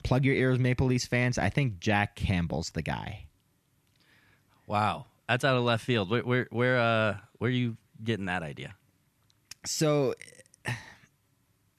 Plug your ears, Maple Leafs fans! I think Jack Campbell's the guy. Wow, that's out of left field. Where, where, where, uh, where are you? Getting that idea, so